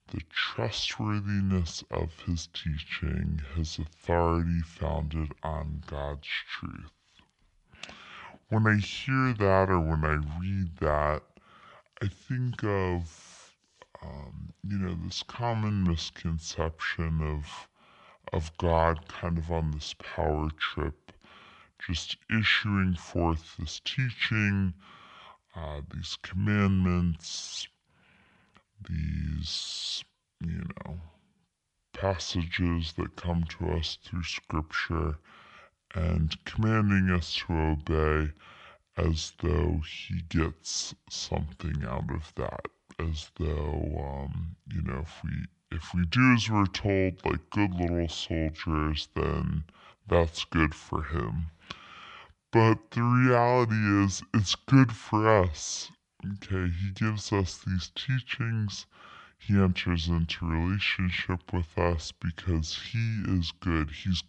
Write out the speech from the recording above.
The trustworthiness of his teaching, his authority founded on God's truth. When I hear that, or when I read that, I think of um, you know this common misconception of of God kind of on this power trip, just issuing forth this teaching, uh, these commandments, these you know passages that come to us through scripture and commanding us to obey as though he gets something out of that as though um, you know if we if we do as we're told like good little soldiers then that's good for him but the reality is it's good for us okay he gives us these teachings he enters into relationship with us because he is good he's